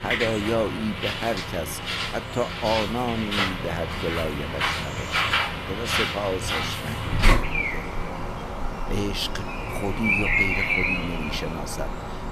به هر کس حتی آنانی میدهد که لایقش نباشند و سپاسش نگویند عشق خودی و غیر خودی نمیشناسد